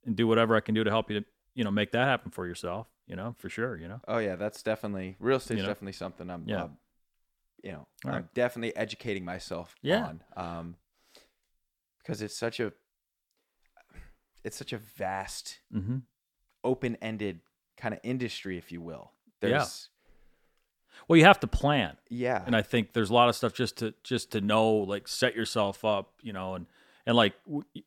and do whatever I can do to help you, to, you know, make that happen for yourself you know, for sure. You know? Oh yeah. That's definitely real estate is you know? definitely something I'm, yeah. um, you know, right. I'm definitely educating myself yeah. on. Um, cause it's such a, it's such a vast mm-hmm. open ended kind of industry, if you will. There's yeah. Well, you have to plan. Yeah. And I think there's a lot of stuff just to, just to know, like set yourself up, you know, and, and like